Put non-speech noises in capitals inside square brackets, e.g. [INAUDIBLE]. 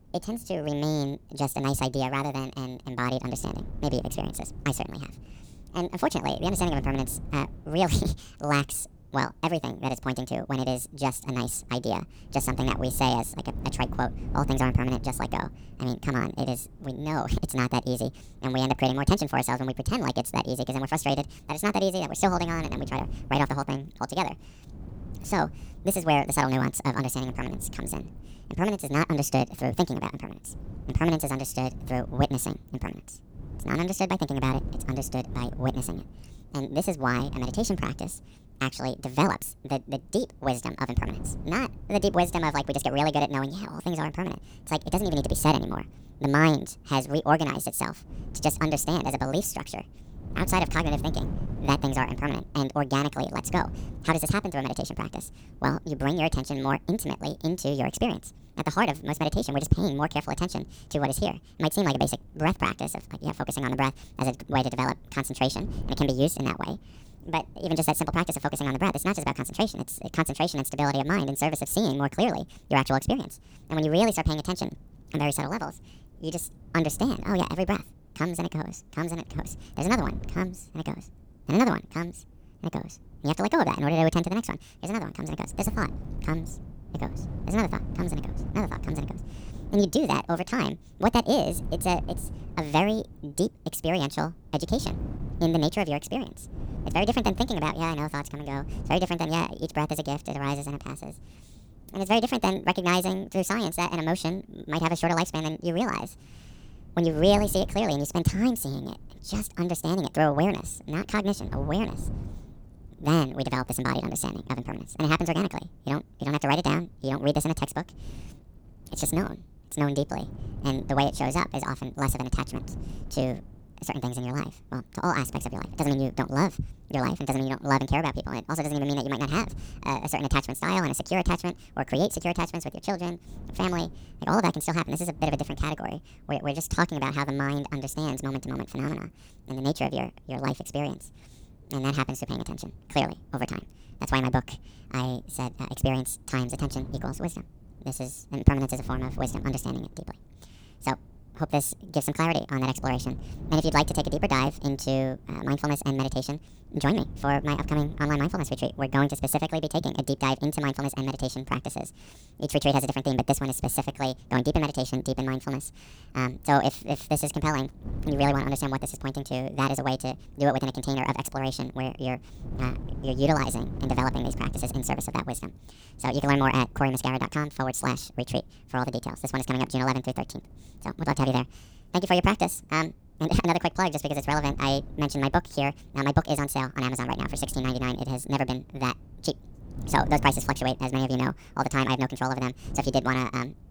it tends to remain just a nice idea rather than an embodied understanding. Maybe you've experienced this. I certainly have. And unfortunately, the understanding of impermanence uh, really [LAUGHS] lacks well everything that it's pointing to when it is just a nice idea, just something that we say as like a, a trite quote: "All things are impermanent. Just let go." I mean, come on! It is. We know it's not that easy, and we end up creating more tension for ourselves when we pretend like it's that easy because then we're frustrated that it's not that easy, that we're still holding on, and then we try to write off the whole thing altogether. So, this is where the subtle nuance of understanding impermanence comes in. Impermanence is not understood through thinking about impermanence, impermanence is understood through witnessing impermanence. It's not understood by thinking about it. It's understood by witnessing it. And this is why a meditation practice actually develops the, the deep wisdom of impermanence, not the deep wisdom of like we just get really good at knowing, yeah, all things are impermanent. It's like it doesn't even need to be said anymore. The mind has reorganized itself to just understand as a belief structure outside of cognitive thinking. That things are impermanent and organically lets go. How does this happen through a meditation practice? Well, you bring your attention more intimately into your experience. At the heart of most meditation, we're just paying more careful attention to what is here. It might seem like a basic breath practice of, like, yeah, focusing on the breath as a way to develop concentration, and it can be used in that way but even just that simple practice of focusing on the breath it's not just about concentration it's concentration and stability of mind in service of seeing more clearly your actual experience and when you really start paying attention on very subtle levels you just understand oh yeah every breath comes and it goes comes and it goes there's another one comes and it goes then another one comes and it goes and you have to let go of that in order to attend to the next one here's another one comes and it goes there's a thought comes it goes there's another thought comes and it goes another thought comes and it goes and you do that over time what that is it's a it's a very deep experiential education in the nature of your experience it's very different than thinking about, yeah, I know thoughts come and go. It's very different than, yeah, each breath is a gift, it arises and it passes. And it's very different than recognizing through science that an emotion might have a shorter lifespan than you realize. When you really see it clearly and you spend time seeing it and just understanding it through awareness, not cognition, awareness then we develop this embodied understanding of impermanence and it happens organically you don't you don't have to write it down you don't read this in a textbook it's just known it's known deeply and the way it shows up is often less of an attachment to certain things in your life well to all aspects of your life it doesn't mean you don't love your life and it doesn't mean you don't love and care about people and it also doesn't even mean that you might not have a certain attachment style and a secure attachment or create secure attachments with your children family like all of that can still happen this is a bit of a different category we're, we're just talking about how the mind understands moment-to-moment phenomena and the nature of your your life experience and that happens through paying attention clearly over time that's why in my book i said uh, experience times attention equals wisdom this is impermanence, is a form of wisdom, understanding it deeply. So, hope this gives some clarity on that exploration. And if you'd like to take a deeper dive into uh, mindfulness and meditation, join me for my upcoming online mindfulness retreat. We're going to specifically be taking a deep dive into mindfulness and meditation practices. Each retreat has a different theme, but this one is specifically going deep in meditation, deep in mindfulness. Um, so, if if this is compelling and you really want to understand what this is pointing to, that is a way to do it within a container of exploration, where you're uh, you're utilizing and developing these practices in service of that wisdom. So, you can learn more at quarrymascara.com forward slash retreat. For all the details this one is coming up june 11th through 13th so would love to have you there thank you for your practice um, and another quick plug just because it's relevant i mentioned my book here uh, my book is on sale on amazon right now for 16.99 it has never been that cheap so those prices fluctuate as many of you know all the time i have no control over them so if you did want to um,